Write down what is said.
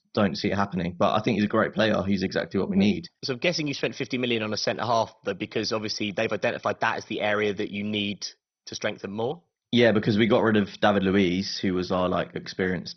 don't see it happening. But I think he's a great player. He's exactly what we need. So I'm guessing you spent 50 million on a centre half, though, because obviously they've identified that as the area that you need to strengthen more. Yeah, because we got rid of David Louise, who was our like